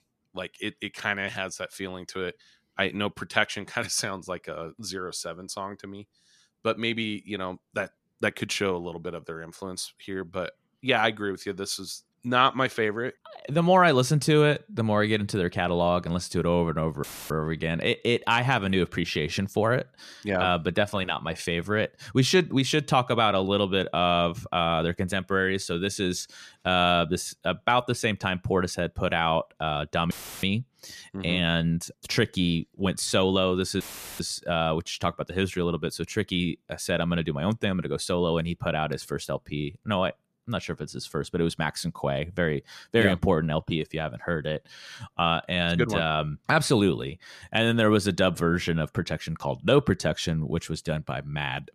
like it, it kind of has that feeling to it i know protection kind of sounds like a zero seven song to me but maybe you know that that could show a little bit of their influence here but yeah i agree with you this is not my favorite. The more I listen to it, the more I get into their catalog and listen to it over and over and over again. It, it I have a new appreciation for it. Yeah, uh, but definitely not my favorite. We should, we should talk about a little bit of uh, their contemporaries. So this is, uh, this about the same time Portis had put out uh, Dummy, mm-hmm. and Tricky went solo. This is, uh, we should talk about the history a little bit. So Tricky said, "I'm going to do my own thing. I'm going to go solo," and he put out his first LP. No I i'm not sure if it's his first but it was max and quay very very yeah. important lp if you haven't heard it uh, and it's good um, absolutely and then there was a dub version of protection called no protection which was done by mad